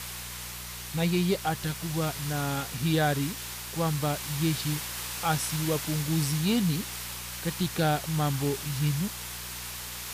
na yeye atakuwa na hiari kwamba yeye asiwapunguzieni katika mambo yenu